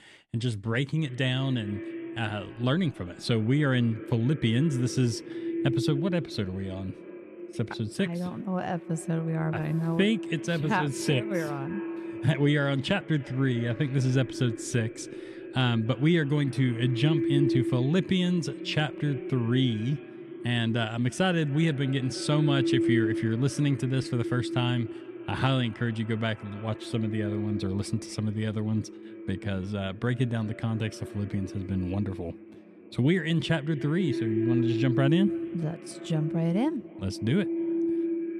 and just breaking it down and uh, learning from it. So we are in Philippians. This is episode. What episode are we on? It's Episode six. I don't know what episode we are, but I, I know think what it's episode six. We're on we are on chapter three i think this is episode six um, but we are going to jump into philippians chapter three and uh, i'm excited we have been getting so much if you're if you're listening to this for the first time i highly encourage you go back and watch some of the other ones or listen to some of the other ones because uh, breaking down the context of philippians has been wonderful so we are in chapter three so you want to just jump right in let's jump right in let's do it